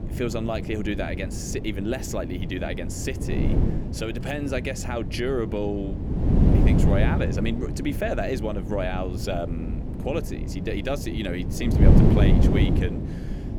it feels unlikely he'll do that against even less likely he would do that against City. So it depends, I guess, how durable he thinks Royale is. I mean, to be fair, that is one of Royale's um, qualities. He he does, you know, he seems to be able to play each week and